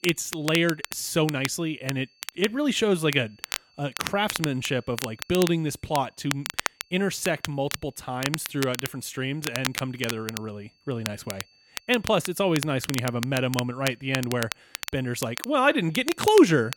it's layered so nicely, and it it really shows like a a craftsmanship of like building this plot to intersect multiple times throughout different streams and come together in a really really nice way. And plus, it's always nice when you have a meta moment right at the end where Bender's like, well, I didn't get any closure.